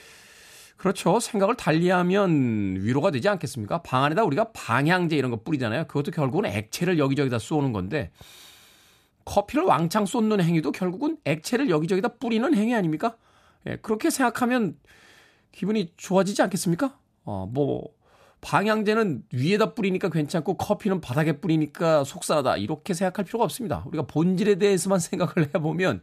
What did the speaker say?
그렇죠. 생각을 달리하면 위로가 되지 않겠습니까? 방 안에다 우리가 방향제 이런 거 뿌리잖아요. 그것도 결국은 액체를 여기저기다 쏘는 건데 커피를 왕창 쏟는 행위도 결국은 액체를 여기저기다 뿌리는 행위 아닙니까? 예, 그렇게 생각하면 기분이 좋아지지 않겠습니까? 어, 뭐, 방향제는 위에다 뿌리니까 괜찮고 커피는 바닥에 뿌리니까 속상하다. 이렇게 생각할 필요가 없습니다. 우리가 본질에 대해서만 생각을 해보면